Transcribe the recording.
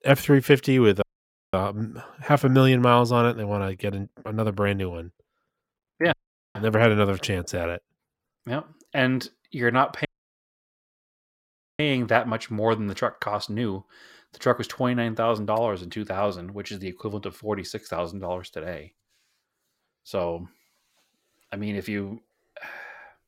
F350 with um, half a million miles on it. And they want to get an, another brand new one. Yeah. I never had another chance at it. Yeah. And you're not paying that much more than the truck cost new. The truck was $29,000 in 2000, which is the equivalent of $46,000 today. So, I mean, if you,